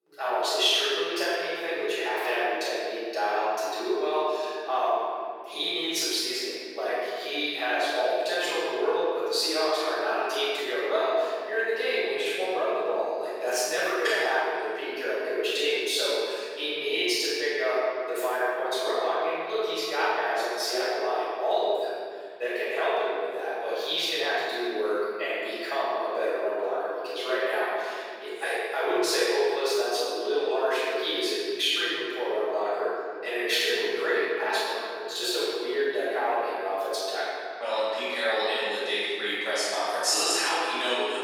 I don't want to say strictly technique thing, but you have to have your technique dialed to do it well. Um, he needs some seasoning. Like he has all the potential in the world, but the Seahawks are not a team to go, well, you're in the game. We just won't run the ball. Like that's never gonna happen with Pete Carroll coach team. So he needs to pick up the finer points of run blocking and look he's got guys on the Seattle line all of them that can help him with that but he's going to have to do the work and become a better run blocker because right now i i wouldn't say hopeless that's a little harsh but he is an extremely poor run blocker and an extremely great pass blocker it's just a weird dichotomy in an offensive tackle well, and Pete Carroll in the day three press conference, this is how we know that